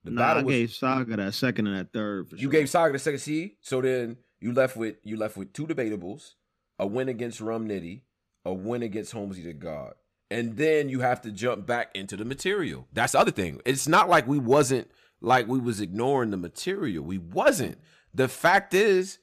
The no, I was, gave Saga that second and that third for You sure. gave Saga the second C So then you left with you left with two debatables, a win against Rum Nitty, a win against Holmesy the God. And then you have to jump back into the material. That's the other thing. It's not like we wasn't like we was ignoring the material. We wasn't. The fact is,